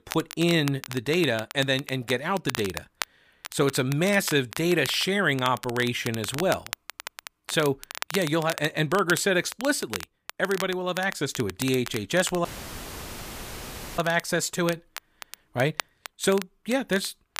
put in the data and then and get out the data. So it's a massive data sharing operation as well. So, yeah, you'll have, and Berger said explicitly, everybody will have access to it. DHHS will have access to it, right? So, yeah, there's,